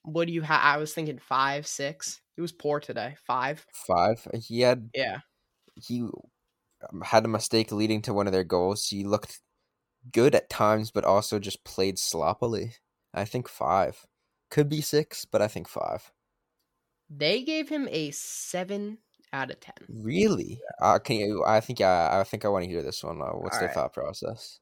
What do you have? I was thinking five, six. He was poor today. Five? Five? He had. Yeah. He. Had a mistake leading to one of their goals. He looked good at times, but also just played sloppily. I think five, could be six, but I think five. They gave him a seven out of ten. Really? Uh, can you, I think I. Yeah, I think I want to hear this one. What's the right. thought process?